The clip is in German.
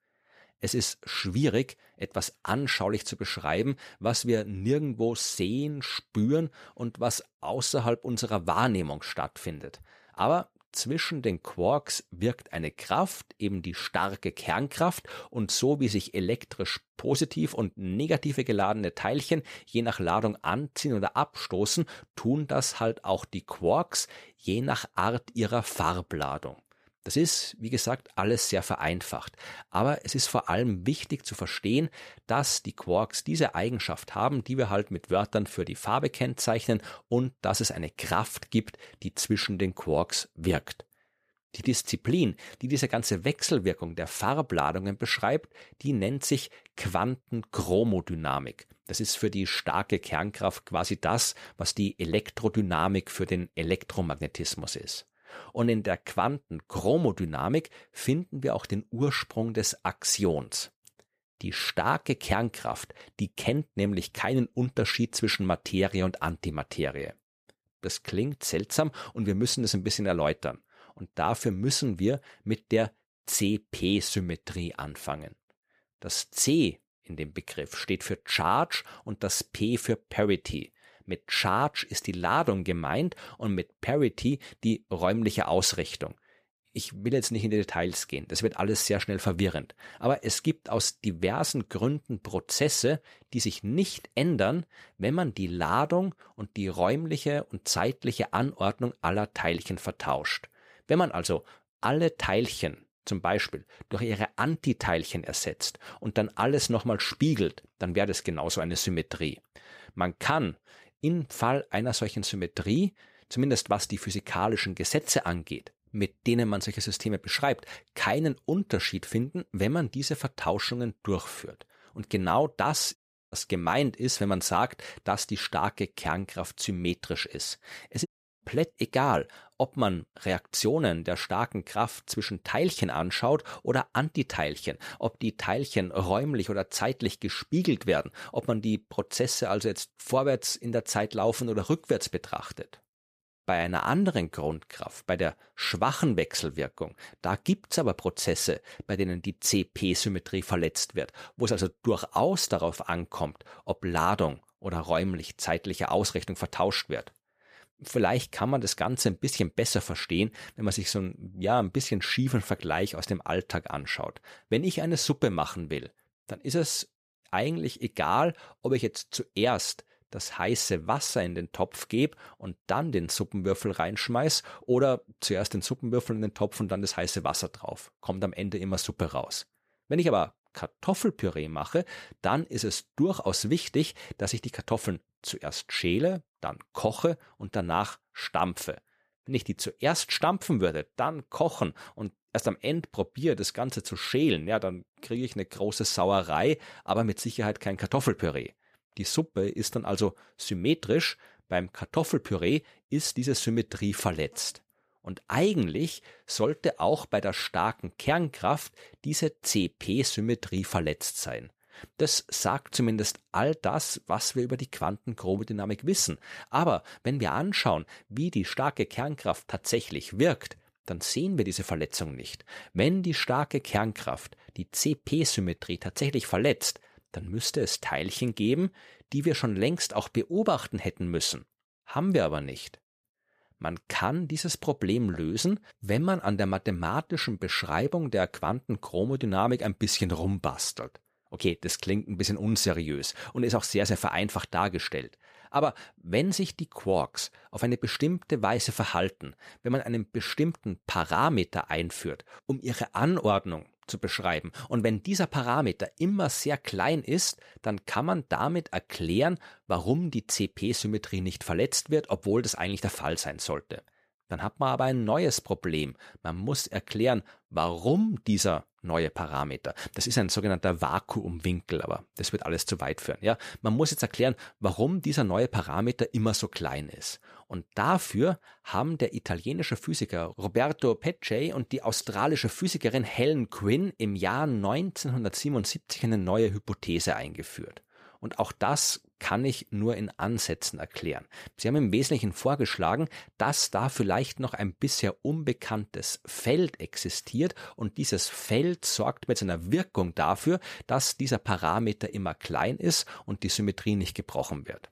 Es ist schwierig, etwas anschaulich zu beschreiben, was wir nirgendwo sehen, spüren und was außerhalb unserer Wahrnehmung stattfindet. Aber zwischen den Quarks wirkt eine Kraft, eben die starke Kernkraft, und so wie sich elektrisch positiv und negative geladene Teilchen je nach Ladung anziehen oder abstoßen, tun das halt auch die Quarks je nach Art ihrer Farbladung. Das ist, wie gesagt, alles sehr vereinfacht. Aber es ist vor allem wichtig zu verstehen, dass die Quarks diese Eigenschaft haben, die wir halt mit Wörtern für die Farbe kennzeichnen und dass es eine Kraft gibt, die zwischen den Quarks wirkt. Die Disziplin, die diese ganze Wechselwirkung der Farbladungen beschreibt, die nennt sich Quantenchromodynamik. Das ist für die starke Kernkraft quasi das, was die Elektrodynamik für den Elektromagnetismus ist. Und in der Quantenchromodynamik finden wir auch den Ursprung des Axions. Die starke Kernkraft, die kennt nämlich keinen Unterschied zwischen Materie und Antimaterie. Das klingt seltsam, und wir müssen es ein bisschen erläutern. Und dafür müssen wir mit der Cp Symmetrie anfangen. Das C in dem Begriff steht für Charge und das P für Parity mit charge ist die Ladung gemeint und mit parity die räumliche Ausrichtung. Ich will jetzt nicht in die Details gehen. Das wird alles sehr schnell verwirrend. Aber es gibt aus diversen Gründen Prozesse, die sich nicht ändern, wenn man die Ladung und die räumliche und zeitliche Anordnung aller Teilchen vertauscht. Wenn man also alle Teilchen zum Beispiel durch ihre Antiteilchen ersetzt und dann alles nochmal spiegelt, dann wäre das genauso eine Symmetrie. Man kann im Fall einer solchen Symmetrie zumindest was die physikalischen Gesetze angeht mit denen man solche Systeme beschreibt keinen Unterschied finden wenn man diese Vertauschungen durchführt und genau das was gemeint ist, wenn man sagt, dass die starke Kernkraft symmetrisch ist. Es ist komplett egal, ob man Reaktionen der starken Kraft zwischen Teilchen anschaut oder Antiteilchen, ob die Teilchen räumlich oder zeitlich gespiegelt werden, ob man die Prozesse also jetzt vorwärts in der Zeit laufen oder rückwärts betrachtet. Bei einer anderen Grundkraft, bei der schwachen Wechselwirkung, da gibt's aber Prozesse, bei denen die CP-Symmetrie verletzt wird, wo es also durchaus darauf ankommt, ob Ladung oder räumlich-zeitliche Ausrichtung vertauscht wird. Vielleicht kann man das Ganze ein bisschen besser verstehen, wenn man sich so ein, ja, ein bisschen schiefen Vergleich aus dem Alltag anschaut. Wenn ich eine Suppe machen will, dann ist es eigentlich egal, ob ich jetzt zuerst das heiße Wasser in den Topf gebe und dann den Suppenwürfel reinschmeiß oder zuerst den Suppenwürfel in den Topf und dann das heiße Wasser drauf. Kommt am Ende immer Suppe raus. Wenn ich aber Kartoffelpüree mache, dann ist es durchaus wichtig, dass ich die Kartoffeln zuerst schäle, dann koche und danach stampfe. Wenn ich die zuerst stampfen würde, dann kochen und erst am Ende probiere, das Ganze zu schälen, ja, dann kriege ich eine große Sauerei, aber mit Sicherheit kein Kartoffelpüree. Die Suppe ist dann also symmetrisch, beim Kartoffelpüree ist diese Symmetrie verletzt. Und eigentlich sollte auch bei der starken Kernkraft diese CP-Symmetrie verletzt sein. Das sagt zumindest all das, was wir über die Quantenchromodynamik wissen. Aber wenn wir anschauen, wie die starke Kernkraft tatsächlich wirkt, dann sehen wir diese Verletzung nicht. Wenn die starke Kernkraft die CP-Symmetrie tatsächlich verletzt, dann müsste es Teilchen geben, die wir schon längst auch beobachten hätten müssen. Haben wir aber nicht. Man kann dieses Problem lösen, wenn man an der mathematischen Beschreibung der Quantenchromodynamik ein bisschen rumbastelt. Okay, das klingt ein bisschen unseriös und ist auch sehr, sehr vereinfacht dargestellt. Aber wenn sich die Quarks auf eine bestimmte Weise verhalten, wenn man einen bestimmten Parameter einführt, um ihre Anordnung, zu beschreiben. Und wenn dieser Parameter immer sehr klein ist, dann kann man damit erklären, warum die CP-Symmetrie nicht verletzt wird, obwohl das eigentlich der Fall sein sollte. Dann hat man aber ein neues Problem. Man muss erklären, warum dieser Neue Parameter. Das ist ein sogenannter Vakuumwinkel, aber das wird alles zu weit führen, ja. Man muss jetzt erklären, warum dieser neue Parameter immer so klein ist. Und dafür haben der italienische Physiker Roberto Pecce und die australische Physikerin Helen Quinn im Jahr 1977 eine neue Hypothese eingeführt. Und auch das kann ich nur in Ansätzen erklären. Sie haben im Wesentlichen vorgeschlagen, dass da vielleicht noch ein bisher unbekanntes Feld existiert und dieses Feld sorgt mit seiner Wirkung dafür, dass dieser Parameter immer klein ist und die Symmetrie nicht gebrochen wird.